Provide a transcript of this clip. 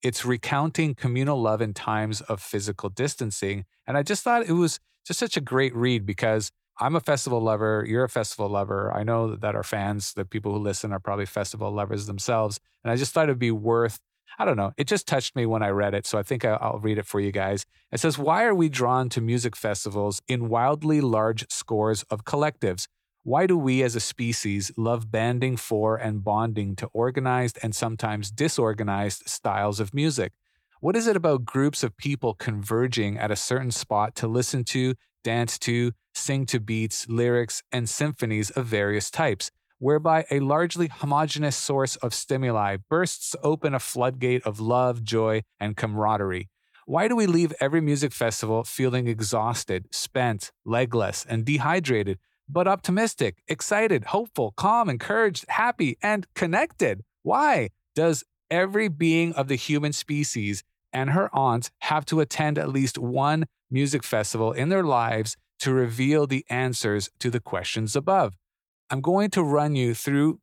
it's recounting communal love in times of physical distancing. And I just thought it was just such a great read because I'm a festival lover. You're a festival lover. I know that our fans, the people who listen are probably festival lovers themselves, and I just thought it would be worth, I don't know, it just touched me when I read it, so I think I'll read it for you guys. It says, "Why are we drawn to music festivals in wildly large scores of collectives? Why do we as a species love banding for and bonding to organized and sometimes disorganized styles of music? What is it about groups of people converging at a certain spot to listen to" dance to sing to beats lyrics and symphonies of various types whereby a largely homogeneous source of stimuli bursts open a floodgate of love joy and camaraderie why do we leave every music festival feeling exhausted spent legless and dehydrated but optimistic excited hopeful calm encouraged happy and connected why does every being of the human species and her aunts have to attend at least one music festival in their lives to reveal the answers to the questions above i'm going to run you through